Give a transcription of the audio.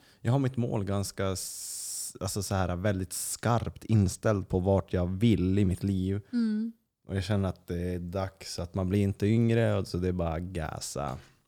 jag har mitt mål ganska alltså så här, väldigt skarpt inställd på vart jag vill i mitt liv. Mm. Och jag känner att det är dags, att man blir inte yngre, så alltså det är bara att gasa.